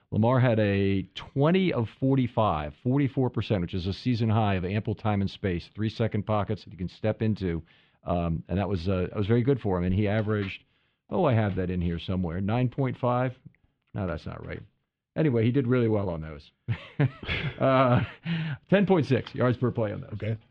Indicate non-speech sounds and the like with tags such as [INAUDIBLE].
Lamar had a 20 of 45, 44 percent, which is a season high of ample time and space, three second pockets that you can step into. Um, and that was, uh, that was very good for him. And he averaged, oh, I have that in here somewhere. 9.5. No, that's not right anyway he did really well on those [LAUGHS] uh, 10.6 yards per play on those. okay